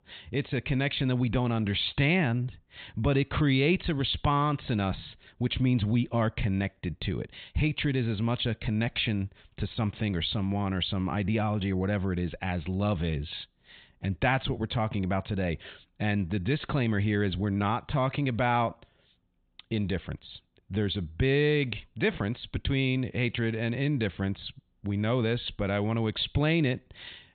It's a connection that we don't understand, but it creates a response in us, which means we are connected to it. Hatred is as much a connection to something or someone or some ideology or whatever it is as love is. And that's what we're talking about today. And the disclaimer here is we're not talking about indifference. There's a big difference between hatred and indifference. We know this, but I want to explain it